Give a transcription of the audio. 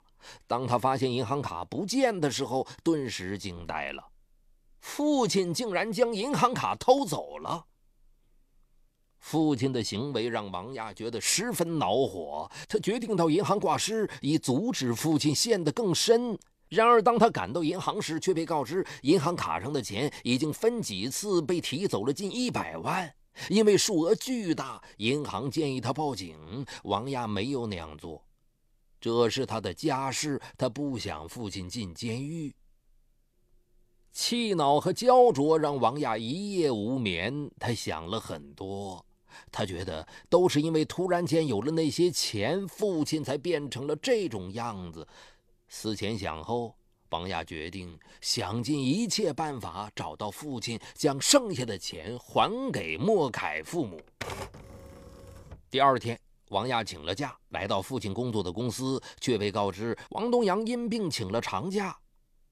。当他发现银行卡不见的时候，顿时惊呆了：父亲竟然将银行卡偷走了！父亲的行为让王亚觉得十分恼火，他决定到银行挂失，以阻止父亲陷得更深。然而，当他赶到银行时，却被告知银行卡上的钱已经分几次被提走了近一百万，因为数额巨大，银行建议他报警。王亚没有那样做，这是他的家事，他不想父亲进监狱。气恼和焦灼让王亚一夜无眠，他想了很多。他觉得都是因为突然间有了那些钱，父亲才变成了这种样子。思前想后，王亚决定想尽一切办法找到父亲，将剩下的钱还给莫凯父母。第二天，王亚请了假，来到父亲工作的公司，却被告知王东阳因病请了长假